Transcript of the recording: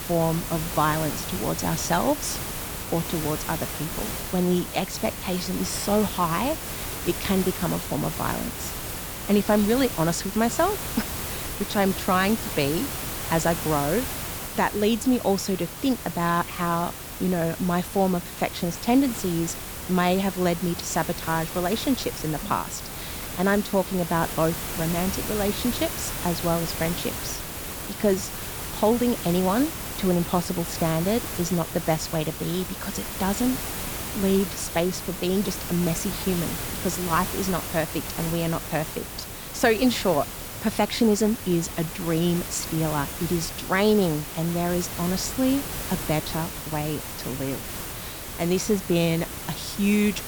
form of violence towards ourselves. Or towards other people. When the expectation is so high, it can become a form of violence. And if I'm really honest with myself, which I'm trying to be as I grow, that leads me also to think about how, you know, my former perfectionist tendencies may have led me to sabotage relationships in the past. And I'm talking about both romantic relationships as well as friendships, because holding anyone to an impossible standard is not the best way to be because it doesn't leave space for being just a messy human because life is not perfect and we are not perfect. So, in short, Perfectionism is a dream stealer. It is draining, and there is honestly a better way to live. And this has been a huge